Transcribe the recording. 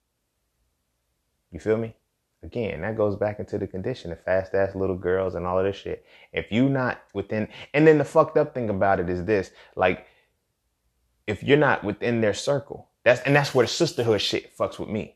You feel me? Again, that goes back into the condition of fast ass little girls and all of this shit. If you not within and then the fucked up thing about it is this, like if you're not within their circle. That's and that's where the sisterhood shit fucks with me.